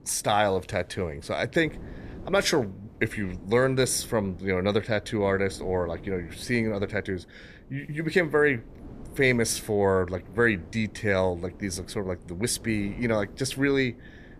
style of tattooing. So I think I'm not sure if you learned this from you know another tattoo artist or like you know you're seeing other tattoos. You you became very famous for like very detailed like these like sort of like the wispy, you know, like just really